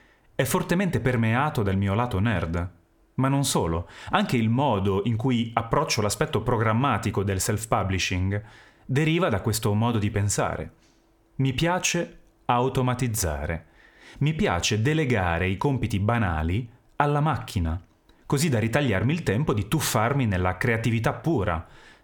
è fortemente permeato dal mio lato nerd. Ma non solo, anche il modo in cui approccio l'aspetto programmatico del self-publishing deriva da questo modo di pensare. Mi piace automatizzare, mi piace delegare i compiti banali alla macchina, così da ritagliarmi il tempo di tuffarmi nella creatività pura,